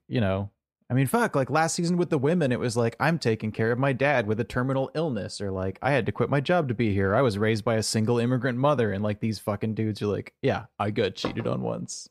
you know, I mean, fuck, like, last season with the women, it was like, I'm taking care of my dad with a terminal illness, or like, I had to quit my job to be here. I was raised by a single immigrant mother, and like, these fucking dudes are like, yeah, I got cheated on once.